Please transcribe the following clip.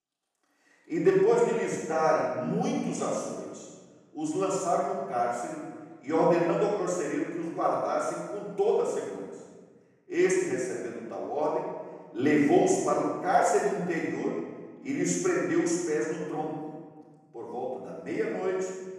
E depois de lhes darem muitos açoites, os lançaram no cárcere e ordenando ao carcereiro que os guardassem com toda a segurança. Este, recebendo tal ordem, levou-os para o cárcere interior e lhes prendeu os pés no tronco. Por volta da meia-noite,